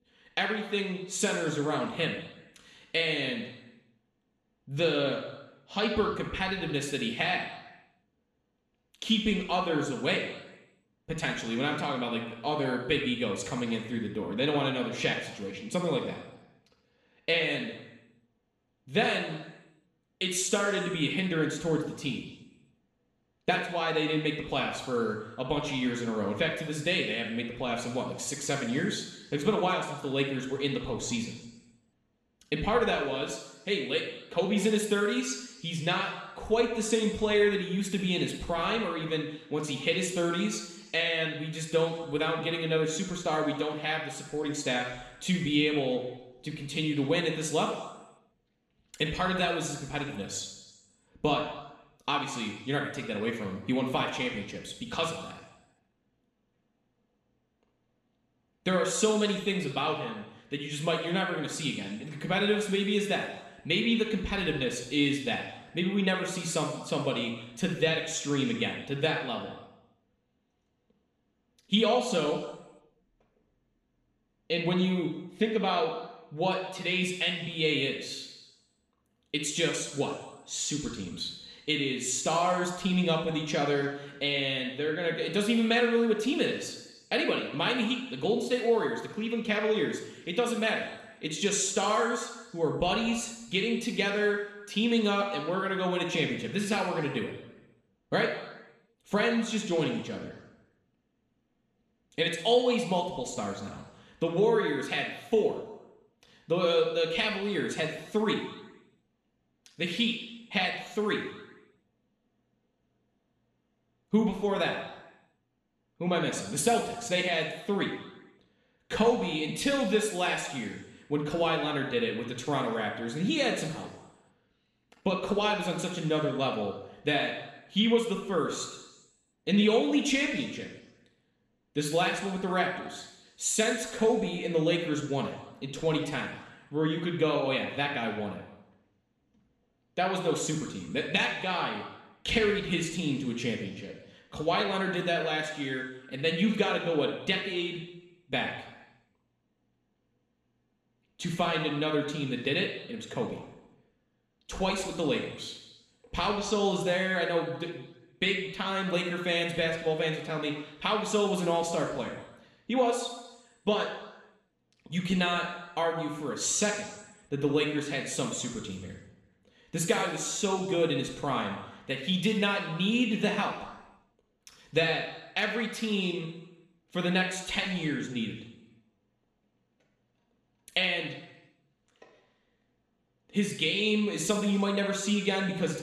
Everything centers around him. And the hyper competitiveness that he had, keeping others away. Potentially, when I'm talking about like other big egos coming in through the door, they don't want another Shaq situation, something like that. And then it started to be a hindrance towards the team. That's why they didn't make the playoffs for a bunch of years in a row. In fact, to this day, they haven't made the playoffs in what, like six, seven years? It's been a while since the Lakers were in the postseason. And part of that was hey, Kobe's in his 30s, he's not. Quite the same player that he used to be in his prime, or even once he hit his 30s. And we just don't, without getting another superstar, we don't have the supporting staff to be able to continue to win at this level. And part of that was his competitiveness. But obviously, you're not going to take that away from him. He won five championships because of that. There are so many things about him that you just might you're never going to see again. The competitiveness maybe is that. Maybe the competitiveness is that. Maybe we never see some somebody to that extreme again, to that level. He also and when you think about what today's NBA is, it's just what? Super teams. It is stars teaming up with each other and they're going to it doesn't even matter really what team it is. Anybody, the Miami Heat, the Golden State Warriors, the Cleveland Cavaliers, it doesn't matter. It's just stars who are buddies getting together, teaming up and we're going to go win a championship. This is how we're going to do it. Right? Friends just joining each other. And it's always multiple stars now. The Warriors had 4. The uh, the Cavaliers had 3. The Heat had 3. Who before that? Who am I missing? The Celtics. They had three. Kobe, until this last year, when Kawhi Leonard did it with the Toronto Raptors, and he had some help. But Kawhi was on such another level that he was the first in the only championship, this last one with the Raptors, since Kobe and the Lakers won it in 2010, where you could go, oh, yeah, that guy won it. That was no super team. That, that guy. Carried his team to a championship. Kawhi Leonard did that last year, and then you've got to go a decade back to find another team that did it, and it was Kobe. Twice with the Lakers. Pau Gasol is there. I know big time Laker fans, basketball fans will tell me Pau Gasol was an all star player. He was, but you cannot argue for a second that the Lakers had some super team here. This guy was so good in his prime that he did not need the help that every team for the next 10 years needed. And his game is something you might never see again because